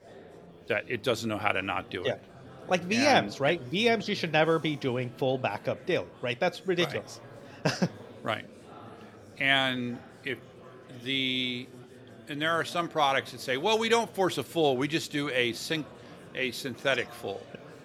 that it doesn't know how to not do yep. it. Like and- VMs, right? VMs, you should never be doing full backup daily, right? That's ridiculous. Right. right. And if the, and there are some products that say, well, we don't force a full, we just do a sync a synthetic full.